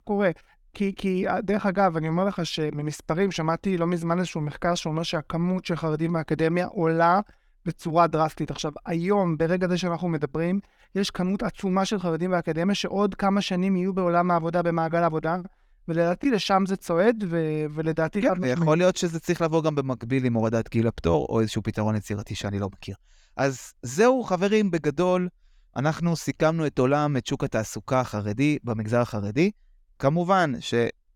קורה, דרך אגב. נכון, זה כבר קורה. כי דרך אגב, אני אומר לך שממספרים שמעתי לא מזמן איזשהו מחקר שאומר שהכמות של חרדים באקדמיה עולה. בצורה דרסטית. עכשיו, היום, ברגע זה שאנחנו מדברים, יש כמות עצומה של חרדים באקדמיה שעוד כמה שנים יהיו בעולם העבודה, במעגל העבודה, ולדעתי לשם זה צועד, ו... ולדעתי... כן, יכול להיות שזה צריך לבוא גם במקביל עם הורדת גיל הפטור, mm. או איזשהו פתרון יצירתי שאני לא מכיר. אז זהו, חברים, בגדול, אנחנו סיכמנו את עולם, את שוק התעסוקה החרדי במגזר החרדי. כמובן,